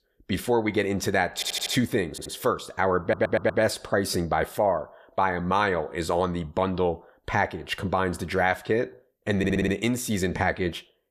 Before we get into that two things. First, our best pricing by far, by a mile is on the bundle package combines the draft kit and the in-season package